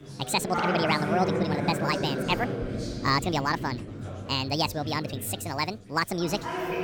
Accessible to everybody around the world, including one of the best live bands ever. Uh, it's going to be a lot of fun. And uh, yes, we'll be on between six and eleven. Lots of music,